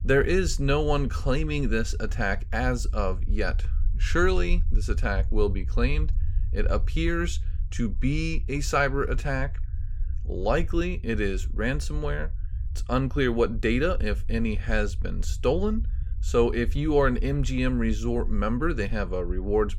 there is no one claiming this attack as of yet. Surely this attack will be claimed. It appears to be a cyber attack. Likely it is ransomware. It's unclear what data, if any, has been stolen. So, if you are an MGM Resort member, they have a rewards